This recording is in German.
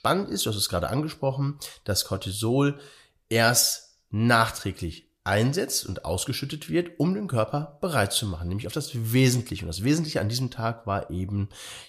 ist, du hast es gerade angesprochen, dass Cortisol erst nachträglich Einsetzt und ausgeschüttet wird, um den Körper bereit zu machen, nämlich auf das Wesentliche. Und das Wesentliche an diesem Tag war eben,